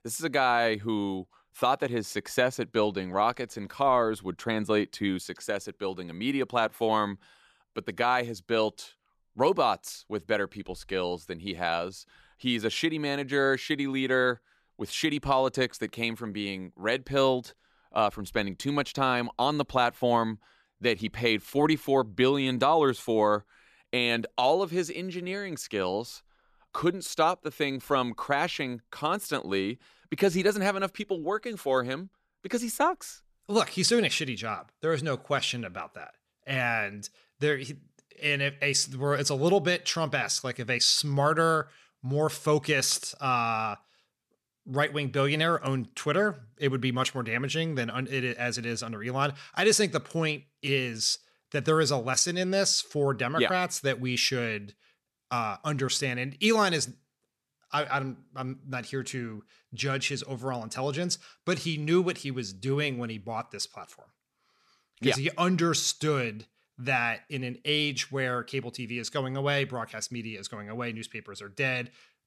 this is a guy who thought that his success at building rockets and cars would translate to success at building a media platform, but the guy has built Robots with better people skills than he has. He's a shitty manager, shitty leader with shitty politics that came from being red pilled, uh, from spending too much time on the platform that he paid $44 billion for. And all of his engineering skills couldn't stop the thing from crashing constantly because he doesn't have enough people working for him because he sucks. Look, he's doing a shitty job. There is no question about that. And there, he, and if a, it's a little bit Trump esque. Like if a smarter, more focused uh, right wing billionaire owned Twitter, it would be much more damaging than as it is under Elon. I just think the point is that there is a lesson in this for Democrats yeah. that we should uh, understand. And Elon is—I'm I'm not here to judge his overall intelligence, but he knew what he was doing when he bought this platform because yeah. he understood. That in an age where cable TV is going away, broadcast media is going away, newspapers are dead,